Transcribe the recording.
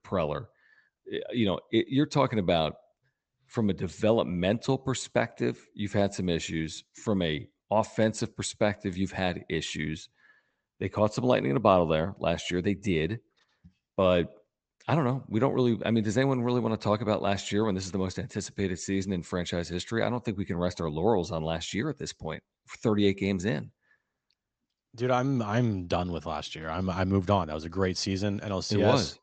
preller you know it, you're talking about from a developmental perspective you've had some issues from a offensive perspective you've had issues they caught some lightning in a the bottle there last year they did but I don't know. We don't really. I mean, does anyone really want to talk about last year when this is the most anticipated season in franchise history? I don't think we can rest our laurels on last year at this point, Thirty-eight games in, dude. I'm I'm done with last year. I'm I moved on. That was a great season. NLCS it was.